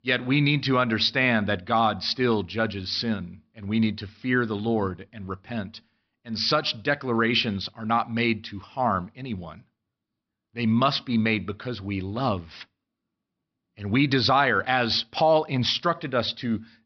Yet we need to understand that God still judges sin, and we need to fear the Lord and repent. And such declarations are not made to harm anyone. They must be made because we love and we desire, as Paul instructed us to